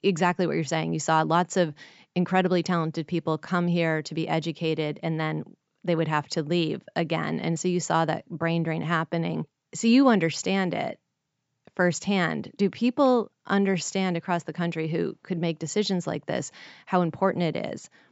exactly what you're saying. You saw lots of incredibly talented people come here to be educated, and then they would have to leave again. And so you saw that brain drain happening. So you understand it. Firsthand. Do people understand across the country who could make decisions like this how important it is